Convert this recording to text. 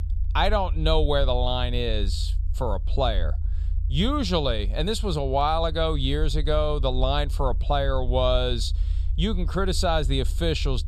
I don't know where the line is for a player. Usually, and this was a while ago, years ago, the line for a player was: you can criticize the officials,